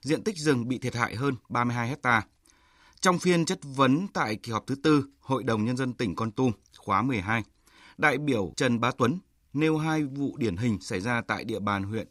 diện tích rừng bị thiệt hại hơn 32 hectare. Trong phiên chất vấn tại kỳ họp thứ tư Hội đồng Nhân dân tỉnh Con Tum khóa 12, đại biểu Trần Bá Tuấn nêu hai vụ điển hình xảy ra tại địa bàn huyện